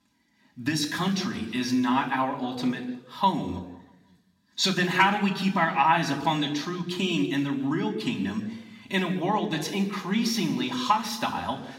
This country is not our ultimate home. So then, how do we keep our eyes upon the true king and the real kingdom in a world that's increasingly hostile